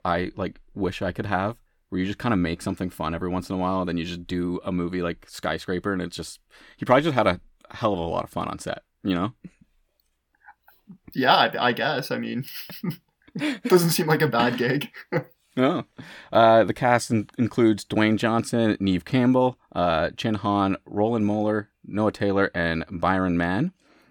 I like wish I could have where you just kind of make something fun every once in a while and then you just do a movie like Skyscraper and it's just he probably just had a hell of a lot of fun on set, you know yeah, I, I guess I mean, it doesn't seem like a bad gig. Oh. Uh, the cast in- includes dwayne johnson, neve campbell, uh, chin-han, roland Moeller, noah taylor, and byron mann.